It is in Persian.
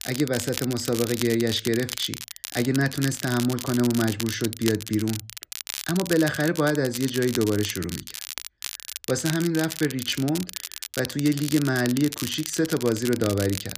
اگه وسط مسابقه گریش گرفت چی؟ اگه نتونست تحمل کنه و مجبور شد بیاد بیرون اما بالاخره باید از یه جایی دوباره شروع میکرد. واسه همین رفت به ریچموند و تو یه لیگ محلی کوچیک سه تا بازی رو داوری